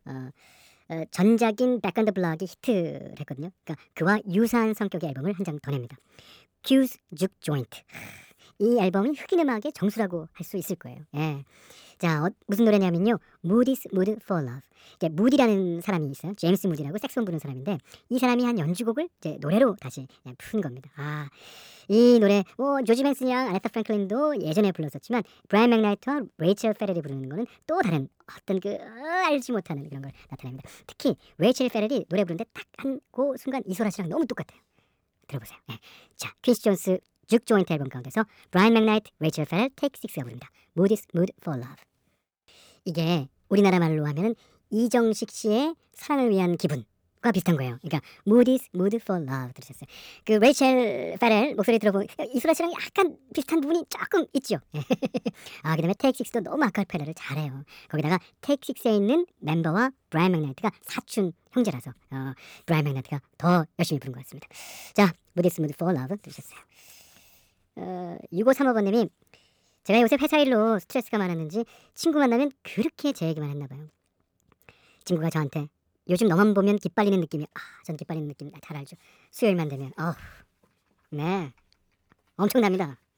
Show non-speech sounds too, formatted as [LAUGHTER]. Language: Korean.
어, 전작인 백 언더 블록이 히트를 했거든요. 그러니까 그와 유사한 성격의 앨범을 한장더 냅니다. Q's Juke Joint. 하, 이 앨범이 흑인 음악의 정수라고 할수 있을 거예요. 예. 자, 어, 무슨 노래냐면요. Moodys Mood for Love. 이게 무디라는 사람이 있어요. 제임스 무디라고 색소폰 부는 르 사람인데 이 사람이 한 연주곡을 이제 노래로 다시 푼 겁니다. 아. 이 노래 뭐 조지 벤이랑아레타 프랭클린도 예전에 불렀었지만 브라이언 맥나이트와 레이첼 페레리 부르는 거는 또 다른 어떤 그 알지 못하는 그런 걸 나타냅니다. 특히 웨이첼 페렐이 노래 부르는 데딱한고 그 순간 이소라시랑 너무 똑같아요. 들어보세요. 네. 자, 퀸시 존스 쭉 조인트 앨범 가운데서 브라이언 맥나이트 레이첼 페렐 텍크식스가 부릅니다. m o o d i s Mood for Love. 이게 우리나라 말로 하면은 이정식 씨의 사랑을 위한 기분과 비슷한 거예요. 그러니까 무디스 무드 포 러브 들으셨어요. 그 레이첼 페렐 목소리 들어보면 이수라 씨랑 약간 비슷한 부분이 조금 있죠. [LAUGHS] 아, 그다음에 텍식스도 너무 아카펠라를 잘해요. 거기다가 텍식스에 있는 멤버와 브라이 마그나이트가 사춘 형제라서 어 브라이 마그나이트가 더 열심히 부른 것 같습니다. 자, 무디스 무드 포 러브 들으셨어요. 어 6535번님이, 제가 요새 회사일로 스트레스가 많았는지 친구 만나면 그렇게 제 얘기만 했나봐요. 친구가 저한테 요즘 너만 보면 기빨리는 느낌이, 아, 전 기빨리는 느낌, 나잘 아, 알죠. 수요일만 되면, 어우 네, 엄청납니다.